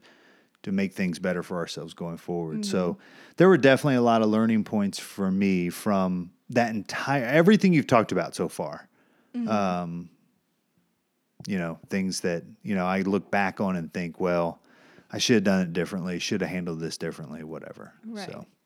to make things better for ourselves going forward. Mm-hmm. So there were definitely a lot of learning points for me from that entire, everything you've talked about so far, mm-hmm. um, you know, things that, you know, I look back on and think, well, I should have done it differently. Should have handled this differently, whatever. Right. So.